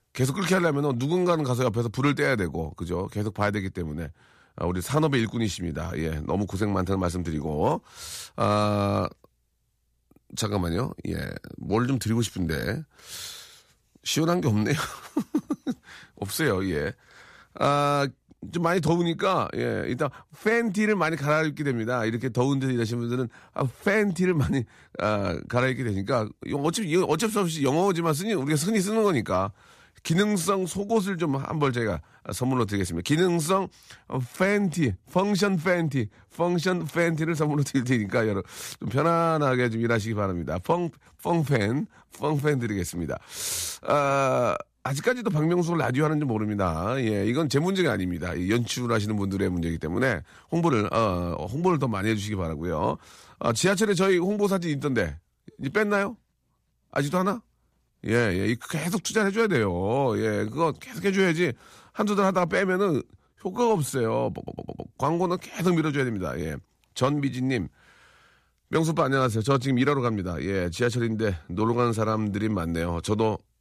계속 끓게 하려면 누군가는 가서 옆에서 불을 떼야 되고 그죠 계속 봐야 되기 때문에 아, 우리 산업의 일꾼이십니다 예 너무 고생 많다는 말씀드리고 아... 잠깐만요, 예, 뭘좀 드리고 싶은데 시원한 게 없네요. 없어요, 예. 아좀 많이 더우니까, 예, 일단 팬티를 많이 갈아입게 됩니다. 이렇게 더운데 이하시 분들은 아, 팬티를 많이 아 갈아입게 되니까, 어 어차, 이거 어쩔 수 없이 영어지만 쓰니 우리가 선이 쓰는 거니까. 기능성 속옷을 좀 한번 제가 선물로 드리겠습니다. 기능성 팬티, 펑션 팬티, 펑션 팬티를 선물로 드릴 테니까 여러분 좀 편안하게 좀 일하시기 바랍니다. 펑, 펑, 팬, 펑, 팬 드리겠습니다. 어, 아직까지도 박명수 라디오 하는지 모릅니다. 예, 이건 제 문제가 아닙니다. 연출하시는 분들의 문제이기 때문에 홍보를 어, 홍보를 더 많이 해주시기 바라고요. 어, 지하철에 저희 홍보 사진 있던데 이제 뺐나요? 아직도 하나? 예, 이 예, 계속 투자를 해줘야 돼요. 예, 그거 계속해줘야지 한두달 하다가 빼면은 효과가 없어요. 뭐 광고는 계속 밀어줘야 됩니다. 예, 전비지님 명수빠 안녕하세요. 저 지금 일하러 갑니다. 예, 지하철인데 놀러가는 사람들이 많네요. 저도